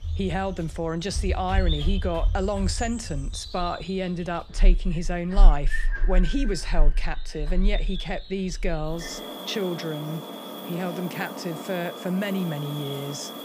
he held them for and just the irony he got a long sentence but he ended up taking his own life when he was held captive and yet he kept these girls children he held them captive for for many many years